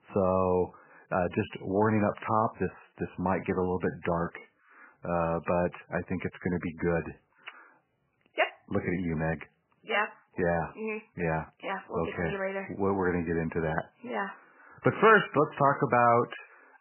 So, uh, just warning up top this this might get a little bit dark, uh, but I think it's going to be good. Yep. Looking at you, Meg. Yeah. Yeah. Mm-hmm. Yeah. Yeah. We'll okay. get to you later. Well, we're going to get into that. Yeah. But first, let's talk about